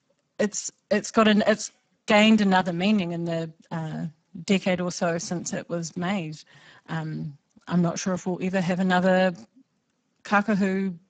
it's it's got an, it's gained another meaning in the. Uh, decade or so since it was made. Um, I'm not sure if we'll ever have another kākahu